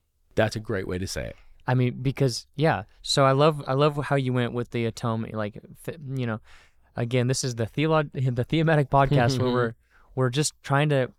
That's a great way to say it. I mean, because yeah, so I love I love how you went with the atonement. Like, you know, again, this is the theolog- the thematic podcast mm-hmm. where we're we're just trying to